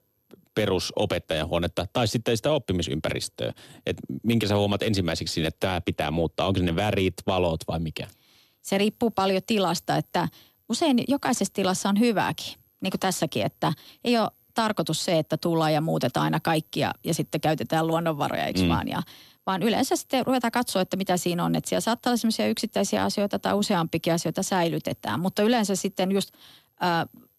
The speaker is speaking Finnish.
perusopettajahuonetta, tai sitten sitä oppimisympäristöä. Että minkä sä huomaat ensimmäiseksi sinne, että tämä pitää muuttaa? Onko ne värit, valot vai mikä? Se riippuu paljon tilasta, että usein jokaisessa tilassa on hyvääkin. Niin kuin tässäkin, että ei ole tarkoitus se, että tullaan ja muutetaan aina kaikkia ja, ja sitten käytetään luonnonvaroja, eikö mm. vaan? Ja, vaan yleensä sitten ruvetaan katsoa, että mitä siinä on. Että siellä saattaa olla sellaisia yksittäisiä asioita tai useampikin asioita säilytetään. Mutta yleensä sitten just